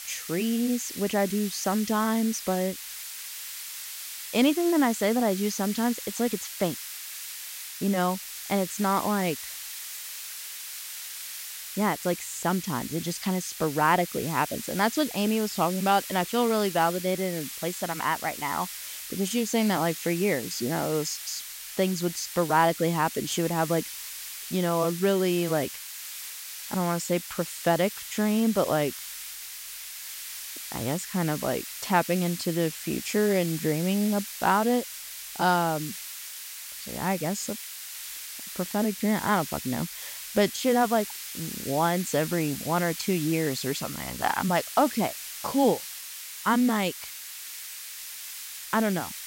trees, which I do sometimes, but. Anything that I say that I do, sometimes it's like it's faint, you know, and it's not like, yeah, it's like sometimes it just kind of sporadically happens, and that's what Amy was talking about, and I feel really validated in the place that I'm at right now because she was saying that like for years, you know, those things would sporadically happen. She would have like, you know, a really like, I don't want to say prophetic dream, but like. I guess kind of like tapping into the future and dreaming about it. Um, so yeah, I guess a, a prophetic dream. I don't fucking know. But should have like once every one or two years or something like that. I'm like, "Okay, cool." I'm like I don't know.